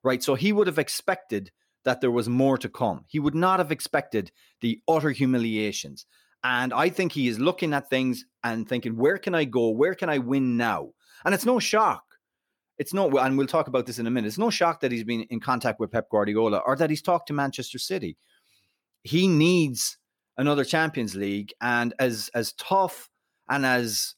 right so he would have expected that there was more to come he would not have expected the utter humiliations and i think he is looking at things and thinking where can i go where can i win now and it's no shock it's no and we'll talk about this in a minute it's no shock that he's been in contact with pep guardiola or that he's talked to manchester city he needs Another Champions League, and as, as tough and as